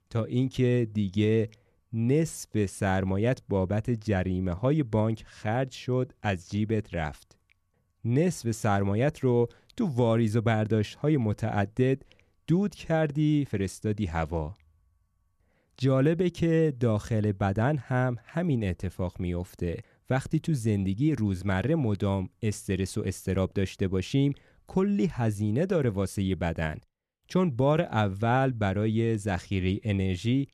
تا اینکه دیگه نصف سرمایت بابت جریمه های بانک خرج شد از جیبت رفت نصف سرمایت رو تو واریز و برداشت های متعدد دود کردی فرستادی هوا جالبه که داخل بدن هم همین اتفاق میافته وقتی تو زندگی روزمره مدام استرس و استراب داشته باشیم کلی هزینه داره واسه بدن چون بار اول برای ذخیره انرژی